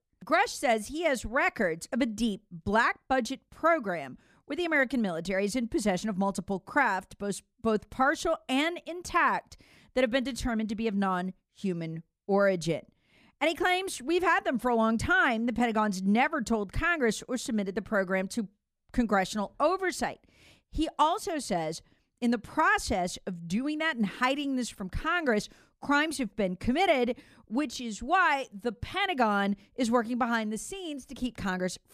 Grush says he has records of a deep black budget program where the American military is in possession of multiple craft, both both partial and intact, that have been determined to be of non human origin. And he claims we've had them for a long time. The Pentagon's never told Congress or submitted the program to congressional oversight. He also says in the process of doing that and hiding this from Congress, crimes have been committed, which is why the Pentagon is working behind the scenes to keep Congress